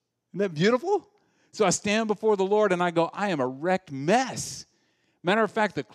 Isn't that beautiful? So I stand before the Lord and I go, I am a wrecked mess. Matter of fact, the